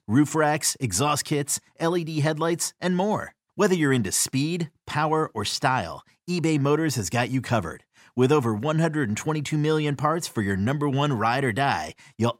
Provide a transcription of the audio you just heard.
roof racks, exhaust kits, LED headlights, and more. Whether you're into speed, power, or style, eBay Motors has got you covered. With over 122 million parts for your number one ride or die, you'll